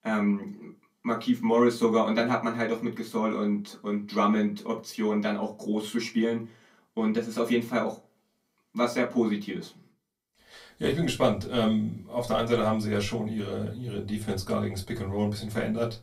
markiv Morris sogar und dann hat man halt auch mit Gesoll und, und Drummond Optionen dann auch groß zu spielen. Und das ist auf jeden Fall auch was sehr Positives. Ja, ich bin gespannt. Ähm, auf der einen Seite haben sie ja schon ihre, ihre defense gegen pick Pick-and-Roll ein bisschen verändert.